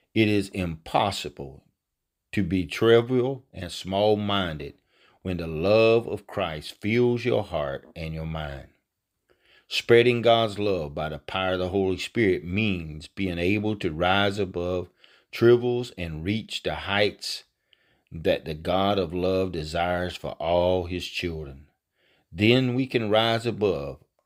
It is impossible to be trivial and small minded when the love of Christ fills your heart and your mind. Spreading God's love by the power of the Holy Spirit means being able to rise above trivels and reach the heights that the god of love desires for all his children then we can rise above